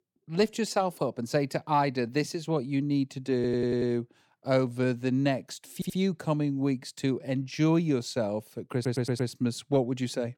lift yourself up and say to ida this is what you need to do over the next few coming weeks to enjoy yourself at Christmas what would you say